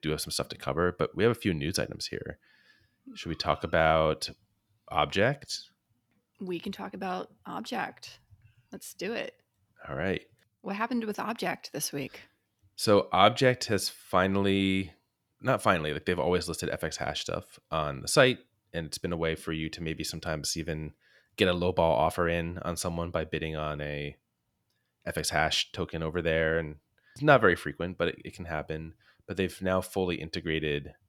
do have some stuff to cover, but we have a few news items here. Should we talk about Object? We can talk about Object. Let's do it. All right. What happened with Object this week? so object has finally not finally like they've always listed fX hash stuff on the site and it's been a way for you to maybe sometimes even get a lowball offer in on someone by bidding on a FX hash token over there and it's not very frequent but it, it can happen but they've now fully integrated